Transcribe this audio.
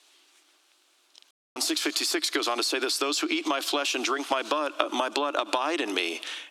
John 6:56 goes on to say this, those who eat my flesh and drink my blood abide in me